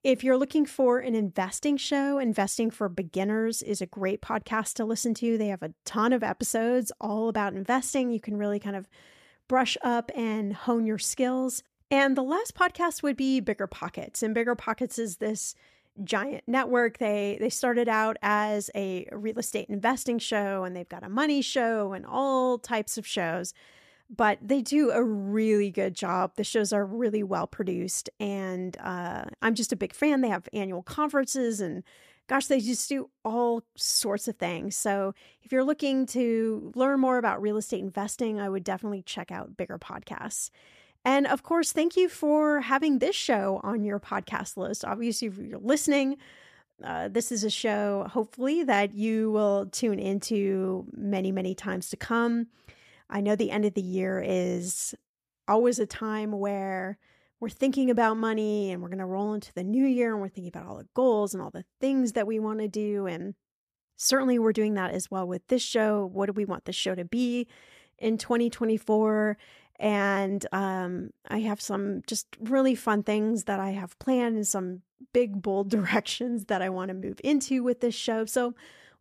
If you're looking for an investing show, Investing for Beginners is a great podcast to listen to. They have a ton of episodes all about investing. You can really kind of, brush up and hone your skills and the last podcast would be bigger pockets and bigger pockets is this giant network they they started out as a real estate investing show and they've got a money show and all types of shows but they do a really good job the shows are really well produced and uh, i'm just a big fan they have annual conferences and Gosh, they just do all sorts of things. So, if you're looking to learn more about real estate investing, I would definitely check out bigger podcasts. And of course, thank you for having this show on your podcast list. Obviously, if you're listening, uh, this is a show, hopefully, that you will tune into many, many times to come. I know the end of the year is always a time where we're thinking about money and we're going to roll into the new year and we're thinking about all the goals and all the things that we want to do and certainly we're doing that as well with this show what do we want the show to be in 2024 and um, i have some just really fun things that i have planned and some big bold directions that i want to move into with this show so